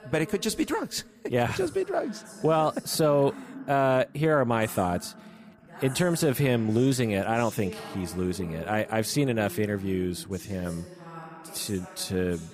but it could just be drugs. it yeah, could just be drugs. well, so uh, here are my thoughts. In terms of him losing it, I don't think he's losing it. I, I've seen enough interviews with him to, to uh,